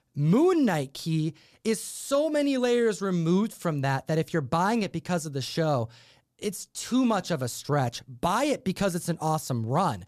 Moon Knight key is so many layers removed from that that if you're buying it because of the show, it's too much of a stretch. Buy it because it's an awesome run.